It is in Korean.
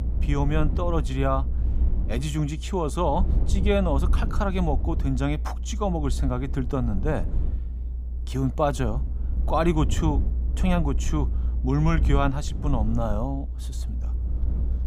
비 오면 떨어지랴 애지중지 키워서 찌개에 넣어서 칼칼하게 먹고 된장에 푹 찍어 먹을 생각이 들떴는데 기운 빠져 꽈리고추. 청양고추 물물 교환하실 분 없나요 싶습니다